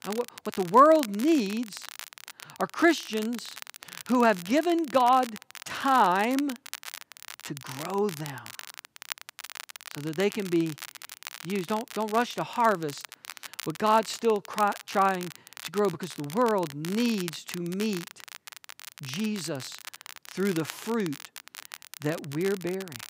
And what, what the world needs are Christians who have given God time to grow them so that they can be used. Don't, don't rush to harvest what God's still cry, trying to grow because the world needs to meet Jesus through the fruit that we're